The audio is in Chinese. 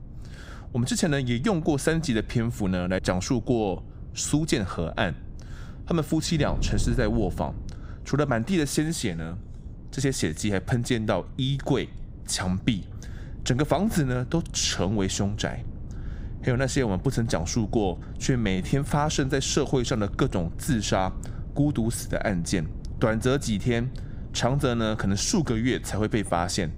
。我们之前呢也用过三集的篇幅呢来讲述过苏建河案。他们夫妻俩沉尸在卧房，除了满地的鲜血呢，这些血迹还喷溅到衣柜、墙壁，整个房子呢都成为凶宅。还有那些我们不曾讲述过，却每天发生在社会上的各种自杀、孤独死的案件，短则几天，长则呢可能数个月才会被发现。